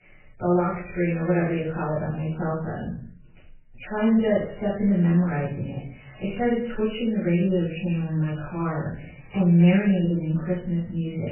the lock screen or whatever you call it on my cell phone trying to step into memorizing it i started switching the radio channel in my car and marinating in christmas